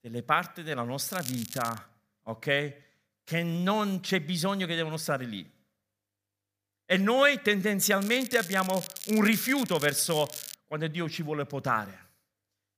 delle parti della nostra vita, ok? Che non c'è bisogno che devono stare lì. E noi tendenzialmente abbiamo un rifiuto verso quando Dio ci vuole potare.